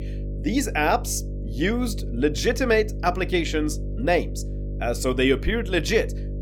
These apps used legitimate applications' names, uh, so they appeared legit.